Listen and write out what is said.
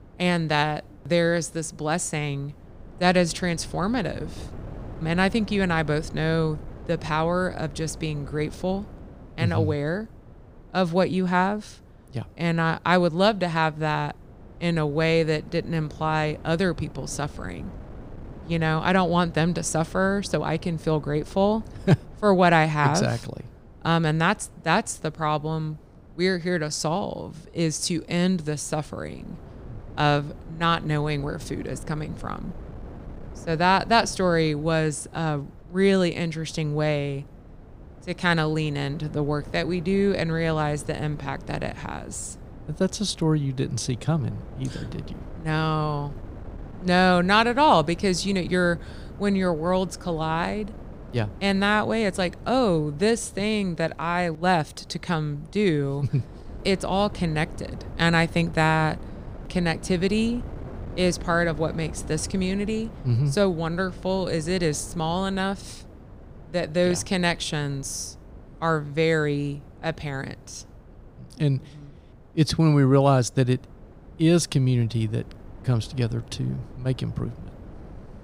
and that there is this blessing that is transformative. and I think you and I both know the power of just being grateful and mm-hmm. aware of what you have. yeah, and i I would love to have that in a way that didn't imply other people's suffering. You know, I don't want them to suffer, so I can feel grateful for what I have. Exactly, um, and that's that's the problem we're here to solve is to end the suffering mm-hmm. of not knowing where food is coming from. So that that story was a really interesting way to kind of lean into the work that we do and realize the impact that it has. But that's a story you didn't see coming, either, did you? No. No, not at all because you know you're when your worlds collide yeah and that way it's like, oh this thing that I left to come do it's all connected and I think that connectivity is part of what makes this community mm-hmm. so wonderful is it is small enough that those yeah. connections are very apparent and mm-hmm. it's when we realize that it is community that comes together to make improvement.